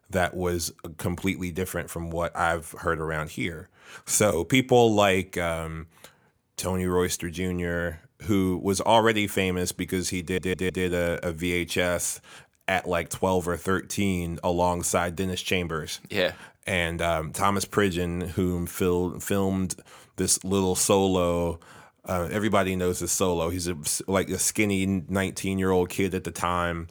That was completely different from what I've heard around here. So, people like um, Tony Royster Jr., who was already famous because he did a, a VHS at like 12 or 13 alongside Dennis Chambers. Yeah. And um, Thomas Pridgeon whom fil- filmed this little solo. Everybody knows his solo. He's like a skinny 19 year old kid at the time,